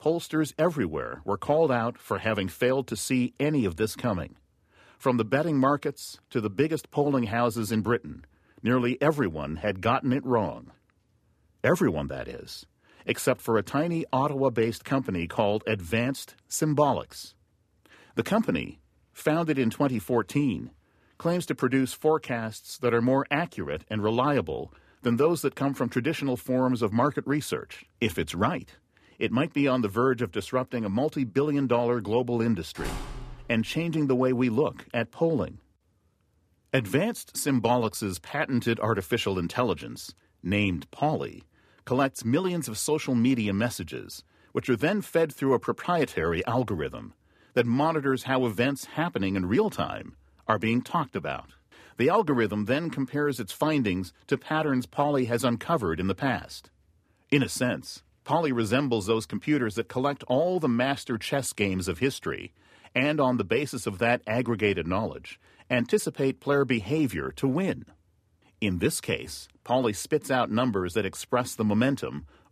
everywhere were called out for having failed to see any of this coming. From the betting markets to the biggest polling houses in Britain, nearly everyone had gotten it wrong. Everyone, that is, except for a tiny Ottawa based company called Advanced Symbolics. The company, founded in 2014, claims to produce forecasts that are more accurate and reliable than those that come from traditional forms of market research if it's right it might be on the verge of disrupting a multi-billion dollar global industry and changing the way we look at polling advanced Symbolics' patented artificial intelligence named polly collects millions of social media messages which are then fed through a proprietary algorithm that monitors how events happening in real time are being talked about. The algorithm then compares its findings to patterns Polly has uncovered in the past. In a sense, Polly resembles those computers that collect all the master chess games of history and, on the basis of that aggregated knowledge, anticipate player behavior to win. In this case, Polly spits out numbers that express the momentum